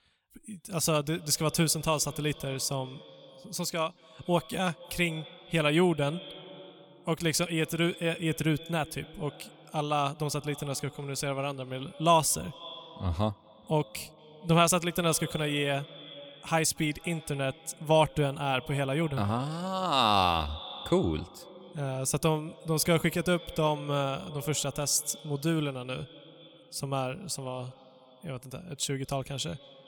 Alltså det, det ska vara tusentals satelliter som, som ska åka kring hela jorden och liksom i ett, i ett rutnät typ. Och alla de satelliterna ska kommunicera med varandra med laser. Aha. Och de här satelliterna ska kunna ge high speed internet vart du än är på hela jorden. Aha, coolt. Så att de, de ska ha skickat upp de, de första testmodulerna nu, som, är, som var jag vet inte, ett 20-tal kanske,